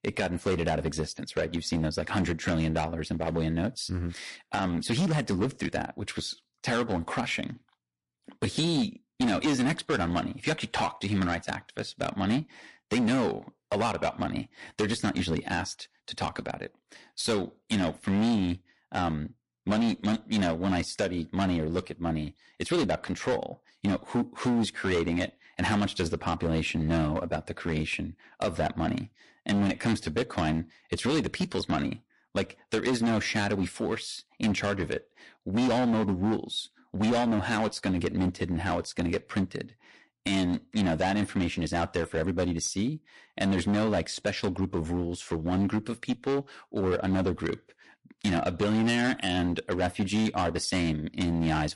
it got inflated out of existence. Right? You've seen those like hundred trillion dollars in Zimbabwean notes. Mm-hmm. Um, so he had to live through that, which was terrible and crushing. But he, you know, is an expert on money. If you actually talk to human rights activists about money, they know a lot about money. They're just not usually asked to talk about it. So you know, for me, um, money. Mon- you know, when I study money or look at money, it's really about control. You know, who who is creating it and how much does the population know about the creation of that money? And when it comes to Bitcoin, it's really the people's money. Like there is no shadowy force in charge of it. We all know the rules. We all know how it's going to get minted and how it's going to get printed. And you know, that information is out there for everybody to see, and there's no like special group of rules for one group of people or another group. You know, a billionaire and a refugee are the same in the eyes